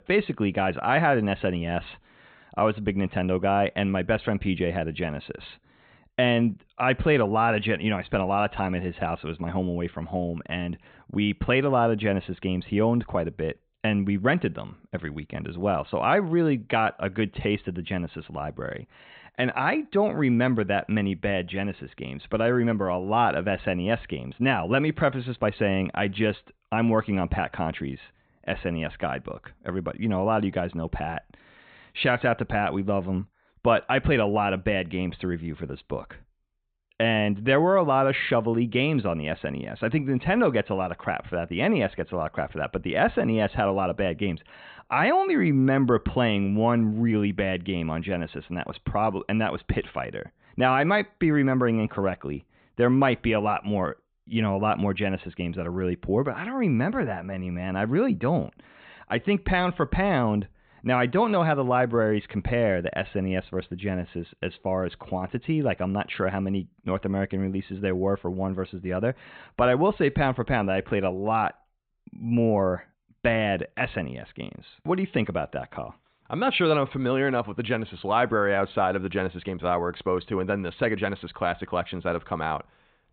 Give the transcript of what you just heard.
basically, guys, I had an SNES. I was a big Nintendo guy, and my best friend PJ had a Genesis. And I played a lot of Gen. You know, I spent a lot of time at his house. It was my home away from home. And we played a lot of Genesis games. He owned quite a bit and we rented them every weekend as well. So I really got a good taste of the Genesis library. And I don't remember that many bad Genesis games, but I remember a lot of SNES games. Now, let me preface this by saying I just, I'm working on Pat Contry's SNES guidebook. Everybody, you know, a lot of you guys know Pat. Shouts out to Pat. We love him. But I played a lot of bad games to review for this book. And there were a lot of shovely games on the SNES. I think Nintendo gets a lot of crap for that. The NES gets a lot of crap for that. But the SNES had a lot of bad games. I only remember playing one really bad game on Genesis, and that was probably and that was Pit Fighter. Now, I might be remembering incorrectly. There might be a lot more, you know, a lot more Genesis games that are really poor, but I don't remember that many, man. I really don't. I think pound for pound. Now, I don't know how the libraries compare the SNES versus the Genesis as far as quantity. Like, I'm not sure how many North American releases there were for one versus the other. But I will say, pound for pound, that I played a lot more bad SNES games. What do you think about that, Carl? I'm not sure that I'm familiar enough with the Genesis library outside of the Genesis games that I were exposed to. And then the Sega Genesis Classic collections that have come out